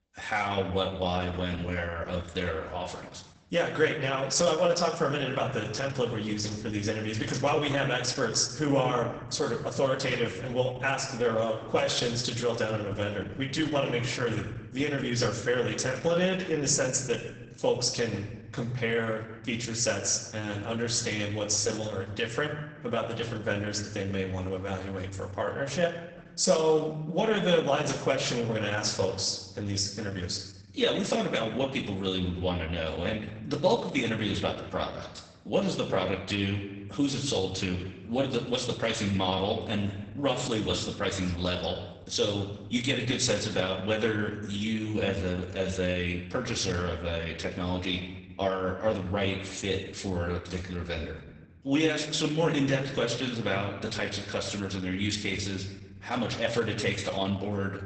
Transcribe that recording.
how what why when where of their offerings yeah great now so i want to talk for a minute about the template we're using for these interviews because while we have experts who are sort of authoritative and will ask their own questions to drill down on a vendor we do want to make sure that the interviews are fairly templated in the sense that folks can compare feature sets and understand what's similar and different about the different vendors that they may want to evaluate for a partnership so what are the lines of questioning we're going to ask folks in these interviews yeah we thought about what people really would want to know and the bulk of the interview is about the product what does the product do who's it sold to what are the, what's the pricing model and roughly what's the pricing level so you get a good sense about whether you as a as a purchaser of a technology are, are the right fit for a particular vendor? We ask some more in depth questions about the types of customers and their use cases. How much effort it takes to onboard